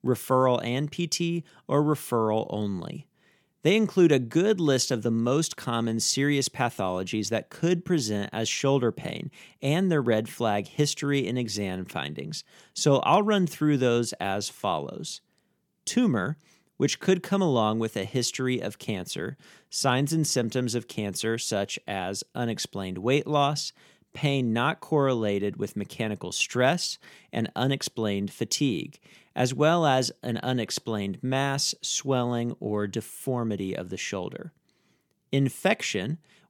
referral and PT, or referral only. They include a good list of the most common serious pathologies that could present as shoulder pain and their red flag history and exam findings. So I'll run through those as follows. Tumor, which could come along with a history of cancer, signs and symptoms of cancer such as unexplained weight loss, pain not correlated with mechanical stress, and unexplained fatigue. As well as an unexplained mass, swelling, or deformity of the shoulder. Infection,